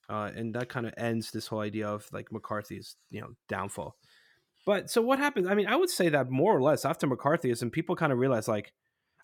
Uh, and that kind of ends this whole idea of like McCarthy's, you know, downfall. But so what happens? I mean, I would say that more or less after McCarthyism, people kind of realize like,